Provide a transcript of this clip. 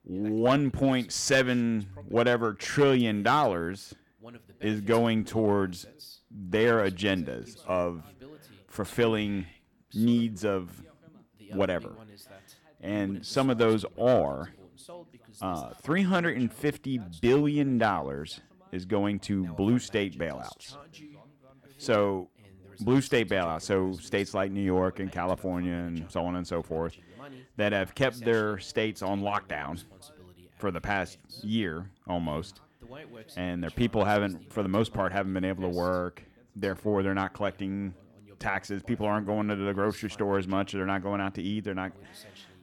1.7 whatever trillion dollars is going towards their agendas, of fulfilling needs of whatever. And some of those are uh, 350 billion dollars is going to blue state bailouts. So blue state bailouts so states like New York and California and so on and so forth that have kept their states on lockdown for the past year almost and their people haven't for the most part haven't been able to work. therefore they're not collecting taxes. people aren't going to the grocery store as much they're not going out to eat they're not